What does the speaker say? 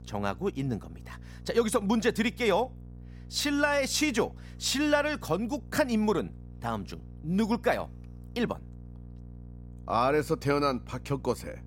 정하고 있는 겁니다. 자, 여기서 문제 드릴게요. 신라의 시조, 신라를 건국한 인물은 다음 중 누굴까요? 1번. 아래서 태어난 박혁거세.